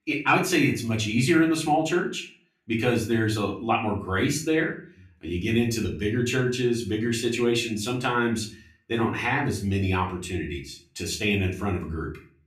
it, I would say it's much easier in the small church because there's a lot more grace there. You get into the bigger churches, bigger situations. Sometimes they don't have as many opportunities to stand in front of a group,